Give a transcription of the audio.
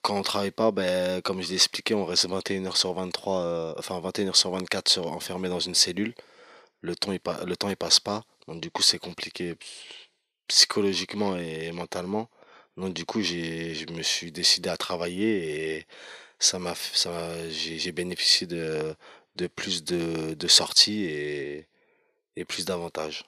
Quand on travaille pas, ben, comme je l'ai expliqué, on reste 21h sur 23, euh, enfin 21h sur 24 sur, enfermé dans une cellule. Le temps, il, le temps il passe pas. Donc du coup c'est compliqué psychologiquement et mentalement. Donc du coup j'ai, je me suis décidé à travailler et ça m'a ça m'a, j'ai, j'ai bénéficié de, de plus de, de sorties et, et plus d'avantages.